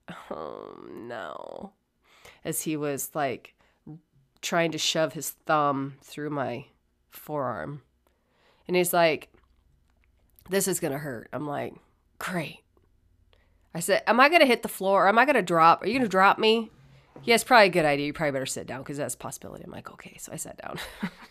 Oh no. As he was like trying to shove his thumb through my forearm. And he's like, this is going to hurt. I'm like, great. I said, Am I going to hit the floor? Am I going to drop? Are you going to drop me? Yeah, it's probably a good idea. You probably better sit down because that's a possibility. I'm like, okay. So I sat down